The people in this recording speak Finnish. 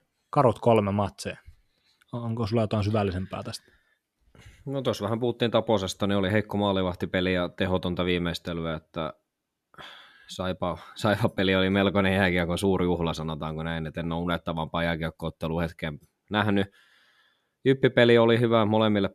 karut, kolme matseja. Onko sulla jotain syvällisempää tästä? No tuossa vähän puhuttiin Taposesta, niin oli heikko maalivahtipeli ja tehotonta viimeistelyä, että saipa, saipa peli oli melkoinen jääkiekko, suuri uhla sanotaanko näin, että en ole unettavampaa ottelu hetkeen nähnyt. peli oli hyvä molemmille